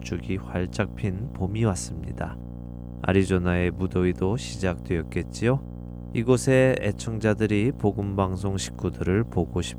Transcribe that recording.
활짝 핀 봄이 왔습니다. 아리조나의 무더위도 시작되었겠지요? 이곳에 애청자들이 복음방송 식구들을 보고